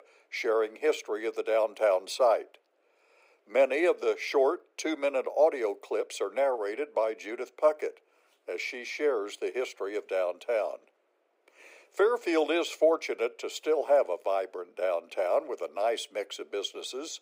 sharing history of the downtown site. Many of the short 2-minute audio clips are narrated by Judith Puckett as she shares the history of downtown. Fairfield is fortunate to still have a vibrant downtown with a nice mix of businesses.